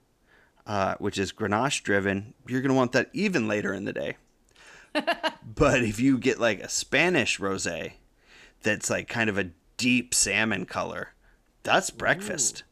uh, which is Grenache driven, you're gonna want that even later in the day. but if you get like a Spanish rose that's like kind of a deep salmon color, that's breakfast. Ooh.